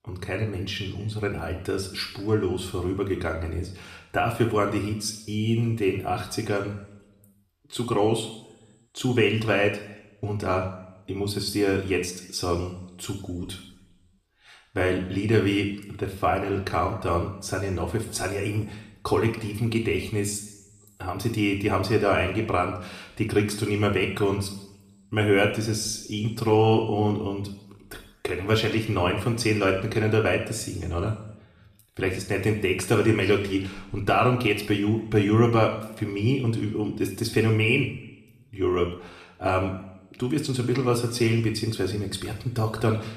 Und keine Menschen in unseren Alters spurlos vorübergegangen ist. Dafür waren die Hits in den 80ern zu groß, zu weltweit und, ah, ich muss es dir jetzt sagen, zu gut. Weil Lieder wie The Final Countdown sind ja, noch, sind ja im kollektiven Gedächtnis, haben sie die, die haben sie ja da eingebrannt, die kriegst du nicht mehr weg und man hört dieses Intro und, und, können wahrscheinlich neun von zehn Leuten können da weiter singen, oder? Vielleicht ist nicht den Text, aber die Melodie. Und darum geht es bei, bei Europa für mich und um das, das Phänomen Europe. Ähm, du wirst uns ein bisschen was erzählen, beziehungsweise im experten dann